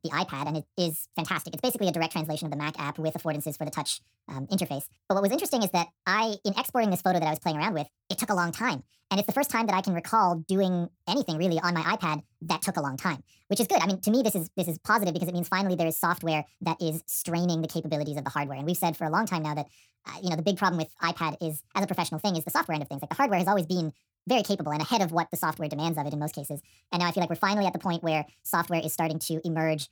the iPad and it is fantastic. It's basically a direct translation of the Mac app with affordances for the touch um, interface. But what was interesting is that i in exporting this photo that i was playing around with it took a long time and it's the first time that i can recall doing anything really on my ipad that took a long time which is good i mean to me this is this is positive because it means finally there is software that is straining the capabilities of the hardware and we've said for a long time now that uh, you know the big problem with ipad is as a professional thing is the software end of things like the hardware has always been very capable and ahead of what the software demands of it in most cases. And now I feel like we're finally at the point where software is starting to emerge